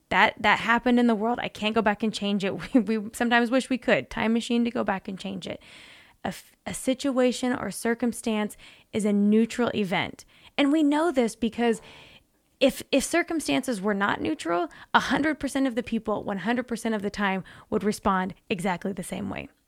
that that happened in the world i can 't go back and change it. We, we sometimes wish we could time machine to go back and change it A, a situation or circumstance is a neutral event, and we know this because. If, if circumstances were not neutral 100% of the people 100% of the time would respond exactly the same way